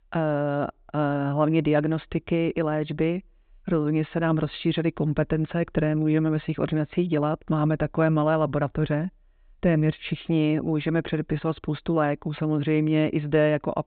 hlavně diagnostiky i léčby. Rozhodně se nám rozšířily kompetence, které můžeme ve svých ordinacích dělat. Máme takové malé laboratoře. Téměř všichni můžeme předepisovat spoustu léků. Samozřejmě i zde jako